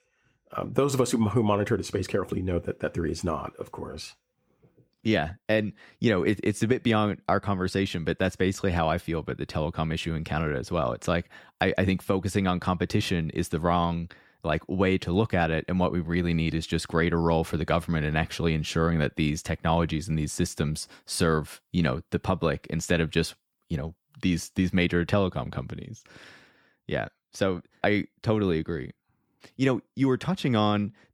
um, those of us who who monitor the space carefully know that that there is not, of course yeah and you know it, it's a bit beyond our conversation, but that's basically how I feel about the telecom issue in Canada as well. It's like I, I think focusing on competition is the wrong like way to look at it, and what we really need is just greater role for the government and actually ensuring that these technologies and these systems serve you know the public instead of just you know these these major telecom companies. Yeah, so I totally agree. You know, you were touching on